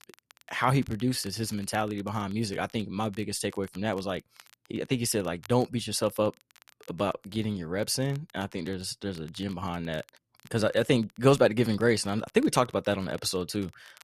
how he produces his mentality behind music. I think my biggest takeaway from that was like, he, I think he said like, don't beat yourself up about getting your reps in. And I think there's there's a gem behind that. Because I think it goes back to giving grace. And I think we talked about that on the episode, too.